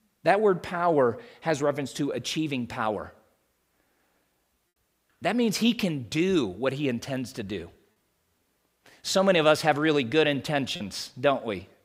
That word power has reference to achieving power. That means he can do what he intends to do. So many of us have really good intentions, don't we?